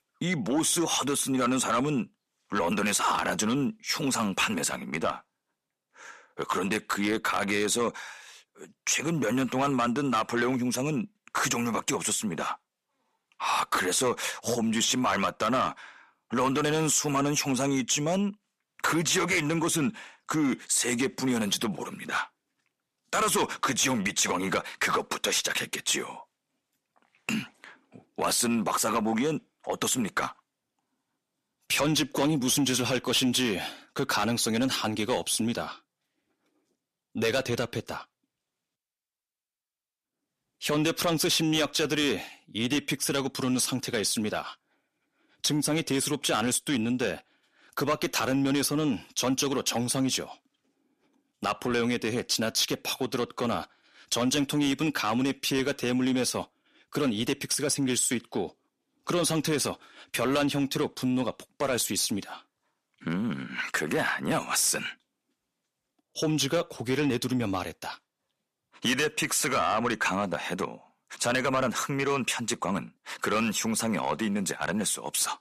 모스 허드슨이라는 사람은 런던에서 알아주는 흉상 판매상입니다. 그런데 그의 가게에서 최근 몇년 동안 만든 나폴레옹 흉상은 그 종류밖에 없었습니다. 아 그래서 홈즈씨 말 맞다나 런던에는 수많은 흉상이 있지만 그 지역에 있는 것은 그 세계뿐이었는지도 모릅니다. 따라서 그 지역 미치광이가 그것부터 시작했겠지요. 왓슨 박사가 보기엔 어떻습니까? 편집광이 무슨 짓을 할 것인지 그 가능성에는 한계가 없습니다. 내가 대답했다. 현대 프랑스 심리학자들이 이디픽스라고 부르는 상태가 있습니다. 증상이 대수롭지 않을 수도 있는데 그밖에 다른 면에서는 전적으로 정상이죠. 나폴레옹에 대해 지나치게 파고들었거나 전쟁통에 입은 가문의 피해가 대물림해서, 그런 이데픽스가 생길 수 있고, 그런 상태에서 별난 형태로 분노가 폭발할 수 있습니다. 음, 그게 아니야, 왓슨. 홈즈가 고개를 내두르며 말했다. 이데픽스가 아무리 강하다 해도, 자네가 말한 흥미로운 편집광은 그런 흉상이 어디 있는지 알아낼 수 없어.